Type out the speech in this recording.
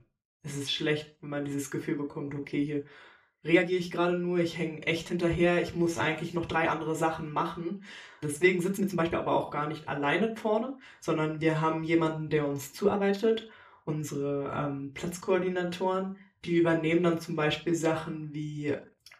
es ist schlecht, wenn man dieses Gefühl bekommt, okay, hier reagiere ich gerade nur, ich hänge echt hinterher, ich muss eigentlich noch drei andere Sachen machen. Deswegen sitzen wir zum Beispiel aber auch gar nicht alleine vorne, sondern wir haben jemanden, der uns zuarbeitet, unsere ähm, Platzkoordinatoren, die übernehmen dann zum Beispiel Sachen wie...